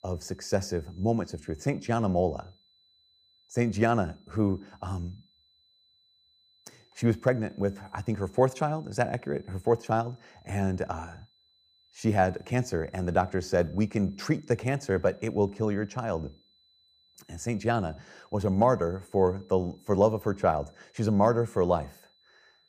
of successive moments of truth. Saint Gianna Molla, Saint Gianna, who um, she was pregnant with, I think her fourth child is that accurate? Her fourth child and. Uh, she had cancer, and the doctors said, We can treat the cancer, but it will kill your child. And St. Gianna was a martyr for, the, for love of her child. She's a martyr for life.